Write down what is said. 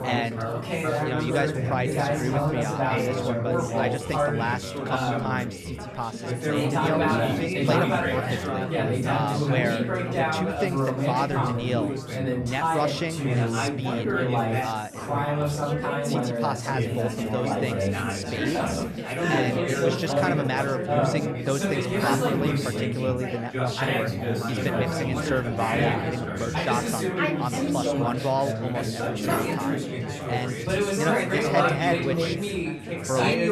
and you know, you guys will probably disagree with me on this one, but I just think the last couple times Tt Pass has played Daniil, he's played him perfectly. Uh, where the two things that bother Daniil, net rushing and speed, uh, Pass has both of those things in spades, and it was just kind of a matter of using those things properly, particularly the net rushing, where he's been mixing in serve and volley and hitting approach shots on on the plus one ball almost every single time. And you know this head to head, which for a,